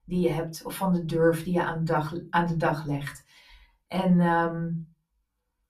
die je hebt, of van de durf die je aan de dag, aan de dag legt. En um,